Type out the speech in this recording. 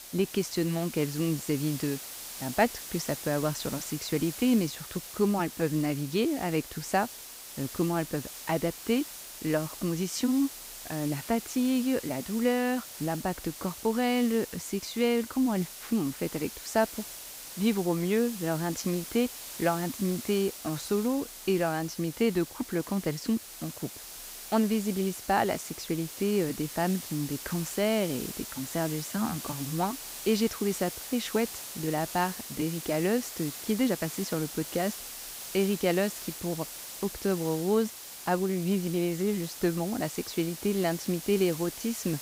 les questionnements qu'elles ont vis-à-vis de l'impact que ça peut avoir sur leur sexualité, mais surtout comment elles peuvent naviguer avec tout ça, euh, comment elles peuvent adapter leurs conditions, euh, la fatigue, la douleur, l'impact corporel, sexuel, comment elles font en fait avec tout ça pour vivre au mieux leur intimité, leur intimité en solo et leur intimité de couple quand elles sont en couple. On ne visibilise pas la sexualité des femmes qui ont des cancers et des cancers du sein encore moins. Et j'ai trouvé ça très chouette de la part d'Eric Alost, qui est déjà passé sur le podcast. Eric Alost qui, pour Octobre Rose, a voulu visibiliser justement la sexualité, l'intimité, l'érotisme